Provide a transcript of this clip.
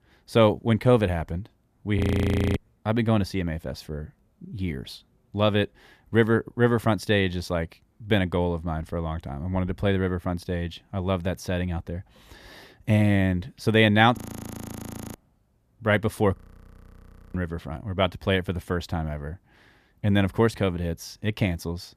So when COVID happened, we I've been going to CMA Fest for years. Love it. River Riverfront stage is like. Been a goal of mine for a long time. I wanted to play the riverfront stage. I love that setting out there. And so they announced right before on riverfront. We're about to play it for the first time ever. And then, of course, COVID hits. It cancels.